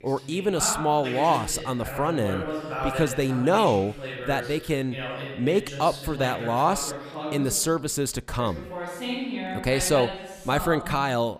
or even a small loss on the front end because they know that they can make up for that loss in the services to come. Okay, so. My friend Kyle, uh,